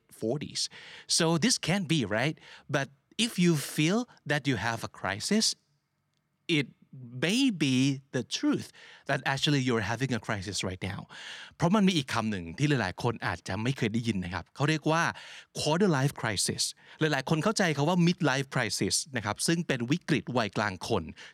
40s so this can't be right but If you feel you that you have a crisis, it may be t t e t t u t h t t a t t c t u a l l y you're having a crisis right now. เพราะมันมีอีกคำหนึ่งที่หลายๆคนอาจจะไม่เคยได้ยินนะครับเขาเรียกว่า Quarter Life Crisis หลายๆคนเข้าใจเขาว่า Mid Life Crisis นะครับซึ่งเป็นวิกฤตวัยกลางคน